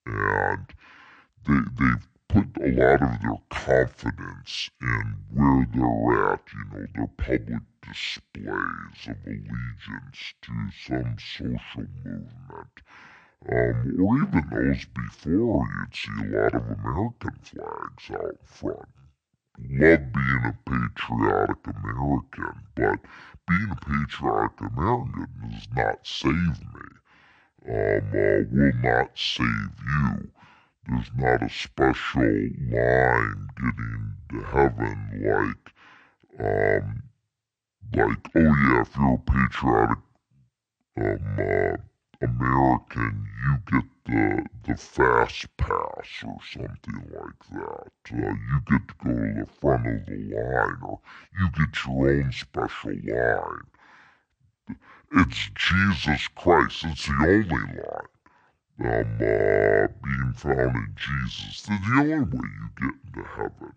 And they have put a lot of their confidence in where they're at. You know, their public displays of allegiance to some social movement, um, or even those before, you'd see a lot of American flags out front. Love being a patriotic American, but being a patriotic American does not save me. Um, uh, will not save you. There's not a special line getting to heaven like, um, like, oh yeah, if you're a patriotic um, uh, American, you get the the fast pass or something like that. Uh, you get to go to the front of the line, or you get your own special line. It's Jesus Christ. It's the only line um, uh, being found in Jesus. They're the only way you get into